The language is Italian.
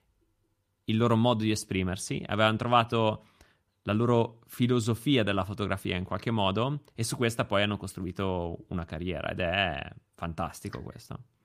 il loro modo di esprimersi, avevano trovato la loro filosofia della fotografia in qualche modo e su questa poi hanno costruito una carriera ed è fantastico questo.